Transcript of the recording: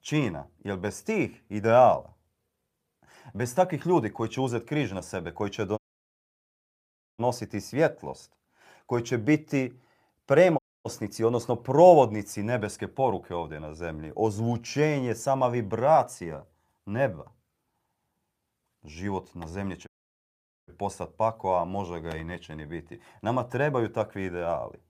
čina. Jer bez tih ideala... Bez takvih ljudi koji će uzeti križ na sebe, koji će donositi svjetlost, koji će biti premosnici odnosno provodnici nebeske poruke ovdje na zemlji, ozvučenje sama vibracija neba. Život na zemlji će postati pako, a možda ga i neće ni biti. Nama trebaju takvi ideali.